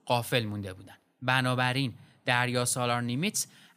قافل مونده بودن. بنابراین دریا سالار نیمیتز